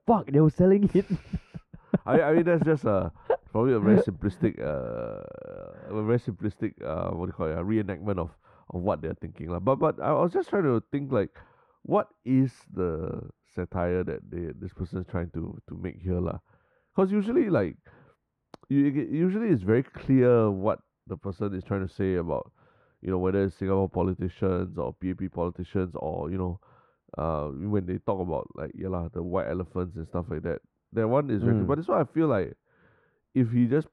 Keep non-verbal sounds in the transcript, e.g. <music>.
fuck, they were selling it. <laughs> I, I mean, that's just a, probably a very simplistic, uh, a very simplistic, uh, what do you call it, a reenactment of of what they're thinking. La. But but I was just trying to think like, what is the satire that they, this person is trying to to make here? Because usually like, you, usually it's very clear what the person is trying to say about, you know, whether it's Singapore politicians or PAP politicians or, you know, uh, when they talk about like yalla, the white elephants and stuff like that. That one is very mm. but that's why I feel like if he just